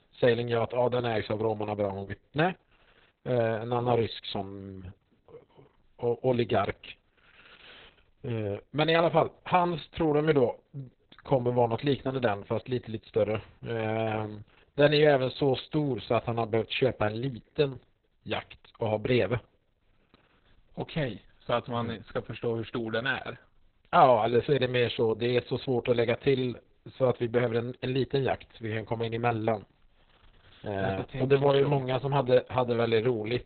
sailing ja, att ja, den ägs av Roman Abramovi. Nej, en annan rysk som och, oligark. Men i alla fall, hans tror de ju då kommer vara något liknande den, fast lite, lite större. Den är ju även så stor så att han har behövt köpa en liten Jakt och ha bredvid Okej, så att man ska förstå hur stor den är Ja, eller så är det mer så Det är så svårt att lägga till Så att vi behöver en, en liten jakt, så vi kan komma in emellan eh, Och det var så. ju många som hade, hade väldigt